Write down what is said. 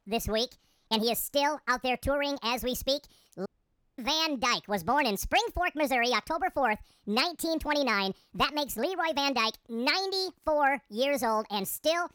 this week? And he is still out there touring as we speak. Van Dyke was born in Spring Fork, Missouri, October 4th, 1929. That makes Leroy Van Dyke 94. Four years old and still